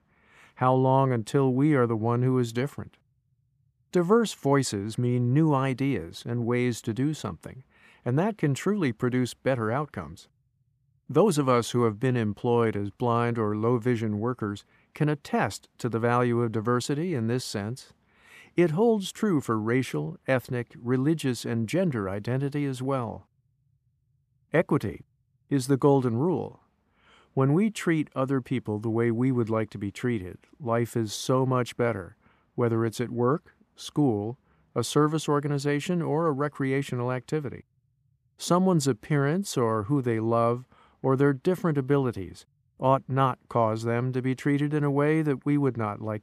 how long until we are the one who is different? Diverse voices mean new ideas and ways to do something, and that can truly produce better outcomes. Those of us who have been employed as blind or low vision workers can attest to the value of diversity in this sense. It holds true for racial, ethnic, religious, and gender identity as well. Equity is the golden rule. When we treat other people the way we would like to be treated, life is so much better, whether it's at work, school, a service organization, or a recreational activity. Someone's appearance or who they love or their different abilities ought not cause them to be treated in a way that we would not